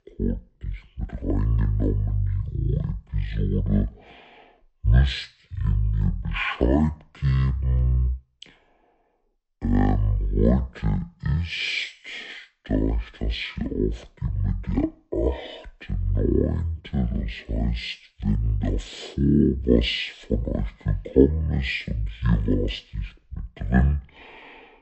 Kurt nicht mit reingenommen, in die U-Episode, müsst ihr mir Bescheid geben. Heute ist, da ich das hier aufnehme, der 8.9. Das heißt, wenn davor was von euch gekommen ist und hier war es nicht mit drin,